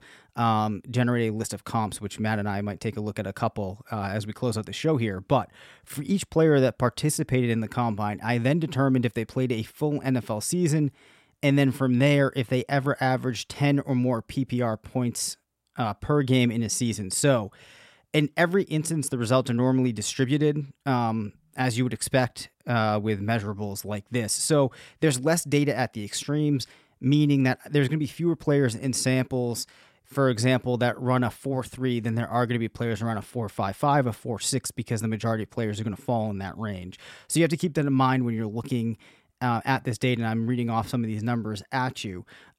um, generate a list of comps, which Matt and I might take a look at a couple uh, as we close out the show here. But for each player that participated in the combine, I then determined if they played a full NFL season, and then from there, if they ever averaged ten or more PPR points uh, per game in a season. So. In every instance, the results are normally distributed, um, as you would expect uh, with measurables like this. So there's less data at the extremes, meaning that there's going to be fewer players in samples, for example, that run a four three than there are going to be players around a four five five, a four six, because the majority of players are going to fall in that range. So you have to keep that in mind when you're looking uh, at this data. And I'm reading off some of these numbers at you,